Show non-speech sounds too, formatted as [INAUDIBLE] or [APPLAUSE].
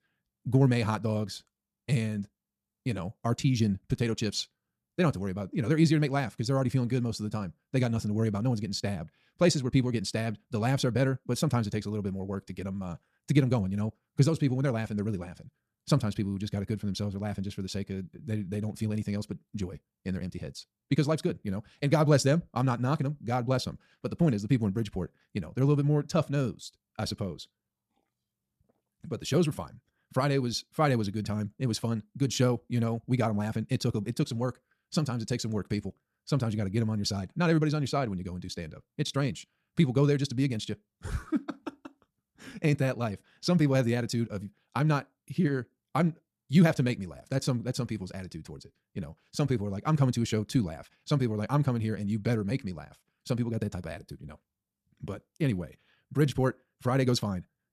gourmet hot dogs and you know, artesian potato chips. They don't have to worry about, it. you know, they're easier to make laugh cuz they're already feeling good most of the time. They got nothing to worry about. No one's getting stabbed. Places where people are getting stabbed, the laughs are better, but sometimes it takes a little bit more work to get them uh, to get them going, you know. Because those people, when they're laughing, they're really laughing. Sometimes people who just got it good for themselves are laughing just for the sake of they they don't feel anything else but joy in their empty heads because life's good, you know. And God bless them. I'm not knocking them. God bless them. But the point is, the people in Bridgeport, you know, they're a little bit more tough nosed. I suppose, but the shows were fine. Friday was Friday was a good time. It was fun, good show. You know, we got them laughing. It took a it took some work. Sometimes it takes some work, people. Sometimes you got to get them on your side. Not everybody's on your side when you go and do stand up. It's strange. People go there just to be against you. [LAUGHS] Ain't that life? Some people have the attitude of I'm not here I'm you have to make me laugh. That's some that's some people's attitude towards it, you know. Some people are like I'm coming to a show to laugh. Some people are like I'm coming here and you better make me laugh. Some people got that type of attitude, you know. But anyway, Bridgeport Friday goes fine.